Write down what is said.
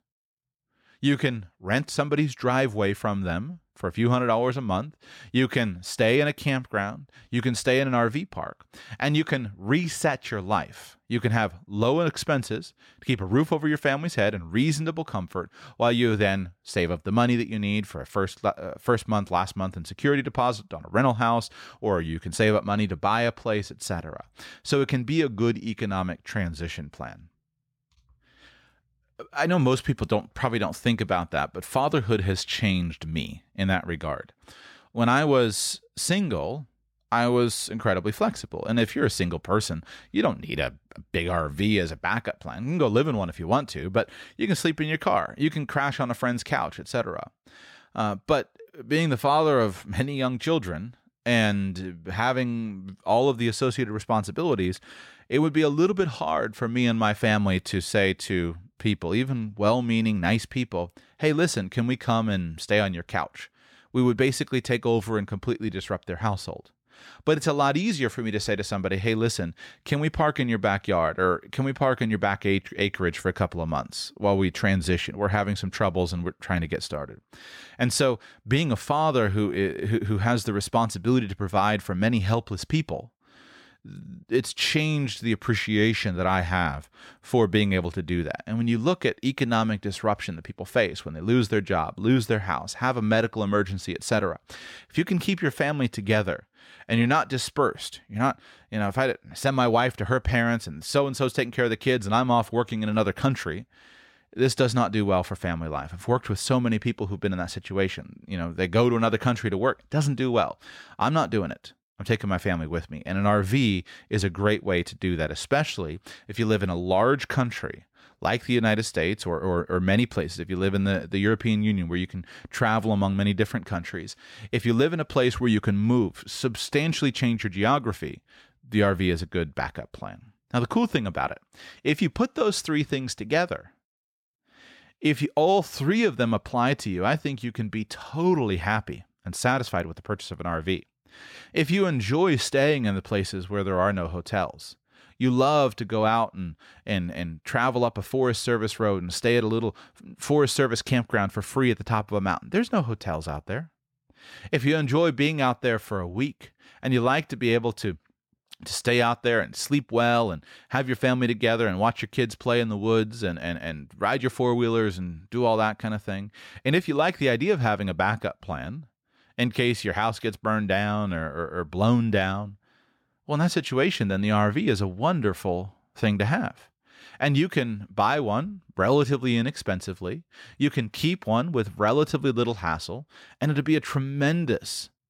you can rent somebody's driveway from them for a few hundred dollars a month you can stay in a campground you can stay in an RV park and you can reset your life you can have low expenses to keep a roof over your family's head and reasonable comfort while you then save up the money that you need for a first uh, first month last month and security deposit on a rental house or you can save up money to buy a place etc so it can be a good economic transition plan I know most people don't probably don't think about that, but fatherhood has changed me in that regard. When I was single, I was incredibly flexible. And if you're a single person, you don't need a big RV as a backup plan. You can go live in one if you want to, but you can sleep in your car, you can crash on a friend's couch, etc. cetera. Uh, but being the father of many young children and having all of the associated responsibilities, it would be a little bit hard for me and my family to say to, People, even well meaning, nice people, hey, listen, can we come and stay on your couch? We would basically take over and completely disrupt their household. But it's a lot easier for me to say to somebody, hey, listen, can we park in your backyard or can we park in your back acreage for a couple of months while we transition? We're having some troubles and we're trying to get started. And so, being a father who, is, who has the responsibility to provide for many helpless people. It's changed the appreciation that I have for being able to do that. And when you look at economic disruption that people face when they lose their job, lose their house, have a medical emergency, et cetera, if you can keep your family together and you're not dispersed, you're not, you know, if I send my wife to her parents and so and so's taking care of the kids and I'm off working in another country, this does not do well for family life. I've worked with so many people who've been in that situation. You know, they go to another country to work, it doesn't do well. I'm not doing it. I'm taking my family with me. And an RV is a great way to do that, especially if you live in a large country like the United States or, or, or many places. If you live in the, the European Union where you can travel among many different countries, if you live in a place where you can move, substantially change your geography, the RV is a good backup plan. Now, the cool thing about it, if you put those three things together, if you, all three of them apply to you, I think you can be totally happy and satisfied with the purchase of an RV. If you enjoy staying in the places where there are no hotels, you love to go out and, and, and travel up a Forest Service road and stay at a little Forest Service campground for free at the top of a mountain. There's no hotels out there. If you enjoy being out there for a week and you like to be able to, to stay out there and sleep well and have your family together and watch your kids play in the woods and, and, and ride your four wheelers and do all that kind of thing. And if you like the idea of having a backup plan, in case your house gets burned down or, or, or blown down. Well, in that situation, then the RV is a wonderful thing to have. And you can buy one relatively inexpensively. You can keep one with relatively little hassle, and it'll be a tremendous